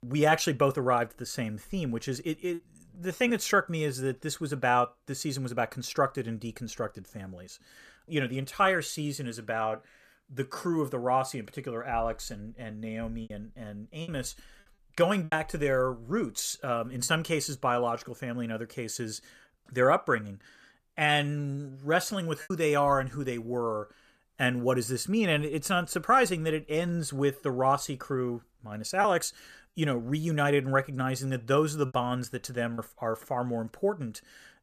we actually both arrived at the same theme which is it, it the thing that struck me is that this was about the season was about constructed and deconstructed families you know the entire season is about the crew of the rossi in particular alex and, and naomi and, and amos going back to their roots um, in some cases biological family in other cases their upbringing and wrestling with who they are and who they were and what does this mean and it's not surprising that it ends with the rossi crew minus alex you know reunited and recognizing that those are the bonds that to them are, are far more important